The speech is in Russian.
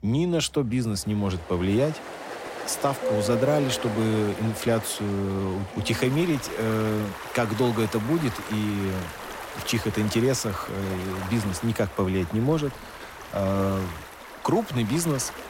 ни на что бизнес не может повлиять ставку задрали, чтобы инфляцию утихомирить. Как долго это будет и в чьих это интересах бизнес никак повлиять не может. Крупный бизнес